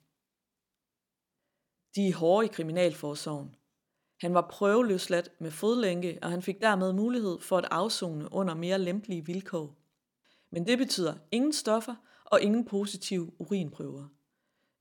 De er hårde i kriminalforsorgen. Han var prøveløsladt med fodlænke, og han fik dermed mulighed for at afzone under mere lempelige vilkår. Men det betyder ingen stoffer og ingen positive urinprøver.